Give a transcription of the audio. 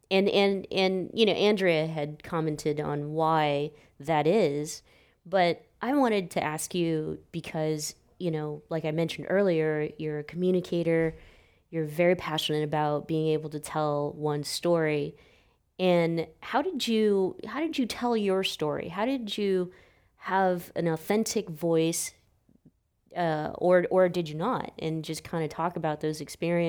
and and and you know andrea had commented on why that is but i wanted to ask you because you know like i mentioned earlier you're a communicator you're very passionate about being able to tell one story and how did you how did you tell your story how did you have an authentic voice uh, or or did you not and just kind of talk about those